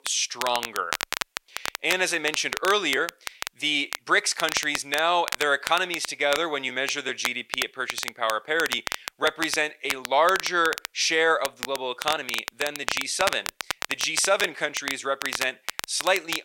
stronger. And as I mentioned earlier, the BRICS countries now, their economies together, when you measure their GDP at purchasing power parity, represent a larger share of the global economy than the G7. The G7 countries represent slightly